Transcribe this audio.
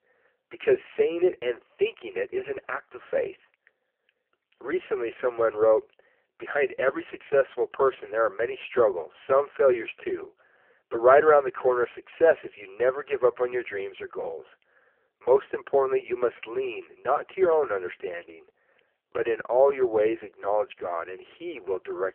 because saying it and thinking it is an act of faith. Recently, someone wrote Behind every successful person, there are many struggles, some failures too, but right around the corner is success if you never give up on your dreams or goals. Most importantly, you must lean not to your own understanding, but in all your ways, acknowledge God, and He will